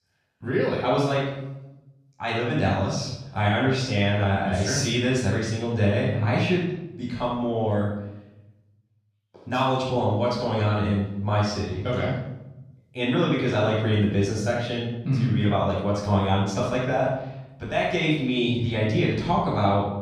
Really? I was like, I live in Dallas i understand I, I see this every single day mm-hmm. i should become more knowledgeable on what's going on in my city okay and really because i like reading the business section mm-hmm. to read about like what's going on and stuff like that but that gave me the idea to talk about